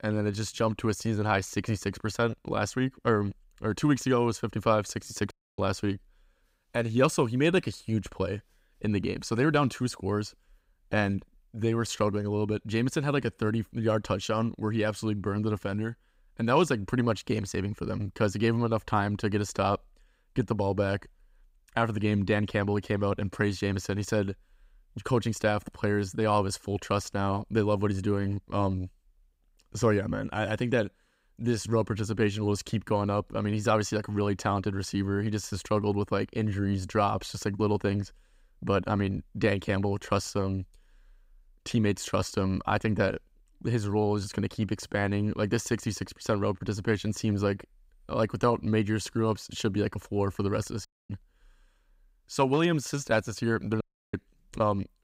And then it just jumped to a season-high 66% last week. Or, or two weeks ago, it was 55 66% last week. And he also, he made, like, a huge play in the game so they were down two scores and they were struggling a little bit jamison had like a 30 yard touchdown where he absolutely burned the defender and that was like pretty much game saving for them because it gave him enough time to get a stop get the ball back after the game dan campbell came out and praised jamison he said the coaching staff the players they all have his full trust now they love what he's doing um so yeah man I, I think that this real participation will just keep going up i mean he's obviously like a really talented receiver he just has struggled with like injuries drops just like little things but I mean, Dan Campbell trusts him. Teammates trust him. I think that his role is just gonna keep expanding. Like this 66% road participation seems like like without major screw ups, it should be like a floor for the rest of the season. So Williams, stats this year, they're great. Um,